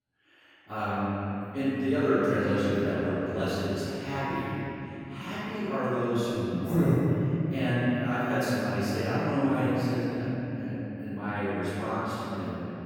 Um, and the other translation for that word, "blessed," is "happy." Happy are those who mourn. and I've had somebody say, "I don't know why he says that." And, and my response to them,